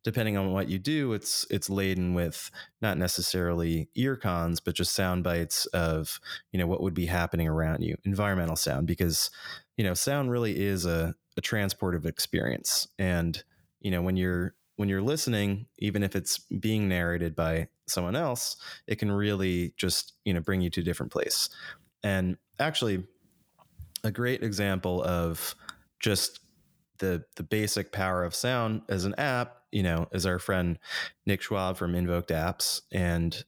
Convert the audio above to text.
depending on what you do, it's, it's laden with not necessarily ear cons, but just sound bites of, you know, what would be happening around you, environmental sound, because, you know, sound really is a, a transport of experience. And, you know, when you're, when you're listening, even if it's being narrated by someone else it can really just you know bring you to a different place and actually a great example of just the the basic power of sound as an app you know is our friend nick schwab from invoked apps and